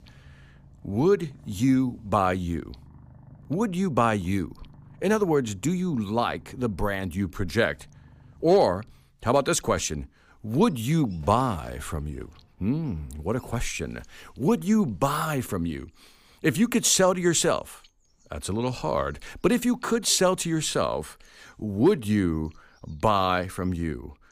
Would you buy you? Would you buy you? In other words, do you like the brand you project? Or how about this question? Would you buy from you? Hmm, what a question. Would you buy from you? If you could sell to yourself, that's a little hard. But if you could sell to yourself, would you? buy from you